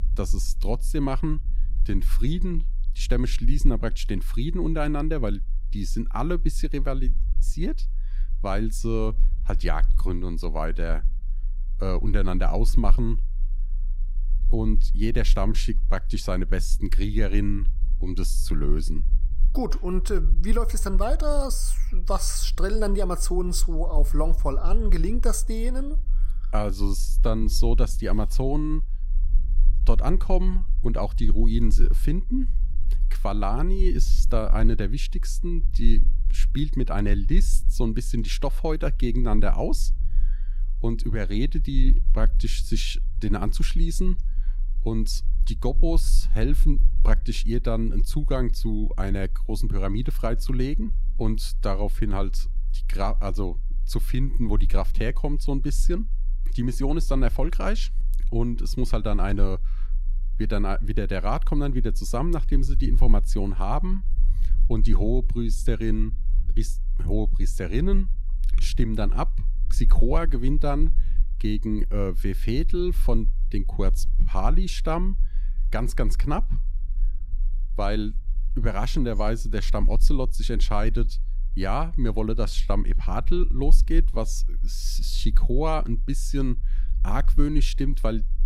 dass es trotzdem machen, den Frieden, die Stämme schließen dann praktisch den Frieden untereinander, weil die sind alle ein bisschen rivalisiert, weil sie halt Jagdgründe und so weiter äh, untereinander ausmachen. Und jeder Stamm schickt praktisch seine besten Kriegerinnen, um das zu lösen. Gut, und äh, wie läuft es dann weiter? Was strellen dann die Amazonen so auf Longfall an? Gelingt das denen? Also es ist dann so, dass die Amazonen dort ankommen und auch die Ruinen finden. Qualani ist da eine der wichtigsten, die spielt mit einer List so ein bisschen die Stoffhäuter gegeneinander aus und überredet die praktisch, sich denen anzuschließen. Und die Gobos helfen praktisch ihr dann einen Zugang zu einer großen Pyramide freizulegen und daraufhin halt, die Gra- also zu finden, wo die Kraft herkommt, so ein bisschen. Die Mission ist dann erfolgreich und es muss halt dann eine wird dann wieder der Rat kommt dann wieder zusammen, nachdem sie die Information haben. Und die Hohepriesterin, Ries, Hohepriesterinnen stimmen dann ab. Xikoa gewinnt dann gegen, äh, Vefetl von den kurz stamm Ganz, ganz knapp. Weil überraschenderweise der Stamm Ocelot sich entscheidet, ja, mir wolle das Stamm Epatl losgeht, was Xikoa ein bisschen argwöhnisch stimmt, weil